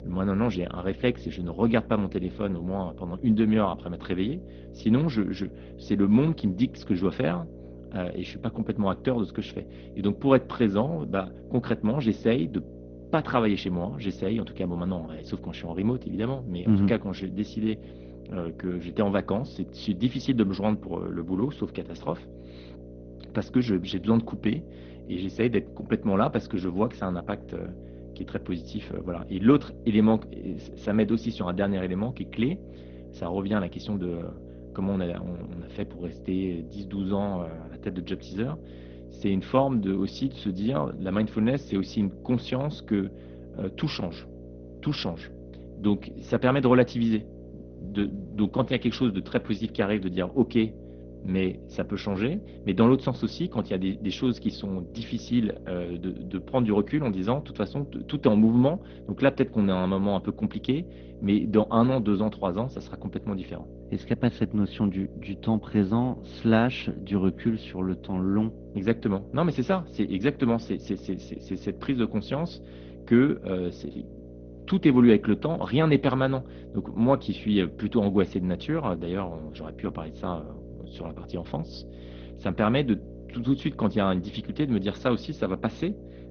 moi non non j'ai un réflexe et je ne regarde pas mon téléphone au moins pendant une demi-heure après m'être réveillé sinon je, je c'est le monde qui me dicte ce que je dois faire euh, et je ne suis pas complètement acteur de ce que je fais et donc pour être présent bah concrètement j'essaye de pas travailler chez moi j'essaye en tout cas bon maintenant hein, sauf quand je suis en remote évidemment mais mm-hmm. en tout cas quand j'ai décidé euh, que j'étais en vacances c'est difficile de me joindre pour le boulot sauf catastrophe parce que je, j'ai besoin de couper et j'essaye d'être complètement là parce que je vois que c'est un impact qui est très positif. Voilà. Et l'autre élément, ça m'aide aussi sur un dernier élément qui est clé. Ça revient à la question de comment on a, on a fait pour rester 10-12 ans à la tête de Jab Teaser. C'est une forme de, aussi de se dire la mindfulness, c'est aussi une conscience que tout change. Tout change. Donc ça permet de relativiser. De, donc quand il y a quelque chose de très positif qui arrive, de dire OK, mais ça peut changer mais dans l'autre sens aussi quand il y a des, des choses qui sont difficiles euh, de, de prendre du recul en disant de toute façon tout est en mouvement donc là peut-être qu'on est à un moment un peu compliqué mais dans un an deux ans trois ans ça sera complètement différent est-ce qu'il n'y a pas cette notion du, du temps présent slash du recul sur le temps long exactement non mais c'est ça c'est exactement c'est, c'est, c'est, c'est, c'est cette prise de conscience que euh, c'est tout évolue avec le temps, rien n'est permanent. Donc, moi qui suis plutôt angoissé de nature, d'ailleurs, j'aurais pu en parler de ça sur la partie enfance, ça me permet de tout, tout de suite, quand il y a une difficulté, de me dire ça aussi, ça va passer,